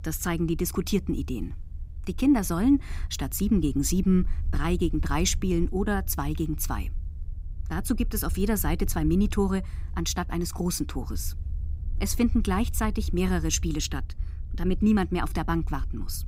das zeigen die diskutierten Ideen. Die Kinder sollen, statt sieben gegen sieben, drei gegen drei spielen oder zwei gegen zwei. Dazu gibt es auf jeder Seite zwei Minitore, anstatt eines großen Tores. Es finden gleichzeitig mehrere Spiele statt, damit niemand mehr auf der Bank warten muss.